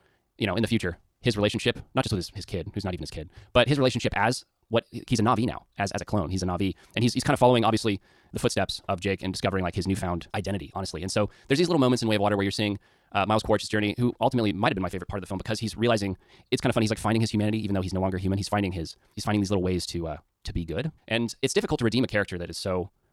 you know, in the future his relationship, not just with his his kid who's not even his kid, but his relationship as what he's a Navi now, as as a clone, he's a Navi, and he's he's kind of following obviously. The footsteps of Jake and discovering like his newfound identity, honestly, and so there's these little moments in *Way of Water* where you're seeing uh, Miles Quaritch's journey, who ultimately might have been my favorite part of the film because he's realizing—it's kind of funny—he's like finding his humanity, even though he's no longer human. He's finding his—he's finding these little ways to uh to be good, and it's difficult to redeem a character that is so